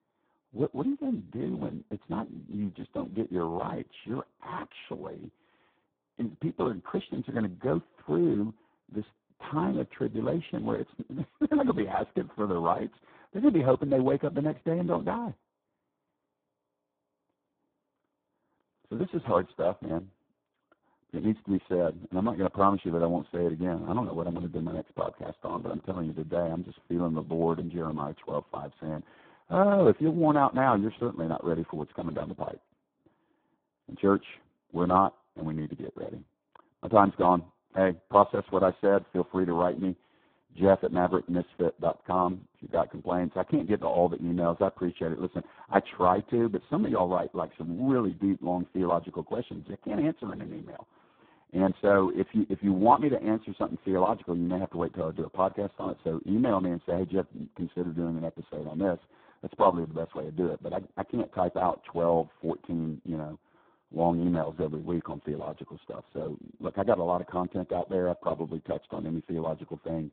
what what are you going to do when it's not you just don't get your rights you're actually is people are Christians are going to go through this time of tribulation where it's they're not going to be asking for their rights they're going to be hoping they wake up the next day and don't die So this is hard stuff man but it needs to be said and I'm not going to promise you that I won't say it again I don't know what I'm going to do my next podcast on but I'm telling you today I'm just feeling the Lord in Jeremiah 125 saying, oh if you're worn out now you're certainly not ready for what's coming down the pike and church we're not and we need to get ready. my time's gone. Hey, process what I said. Feel free to write me, jeff at maverickmisfit.com. If you've got complaints, I can't get to all the emails. I appreciate it. Listen, I try to, but some of y'all write like some really deep, long theological questions you can't answer in an email. And so if you, if you want me to answer something theological, you may have to wait till I do a podcast on it. So email me and say, hey, Jeff, consider doing an episode on this. That's probably the best way to do it. But I, I can't type out 12, 14, you know long emails every week on theological stuff so look i got a lot of content out there i've probably touched on any theological thing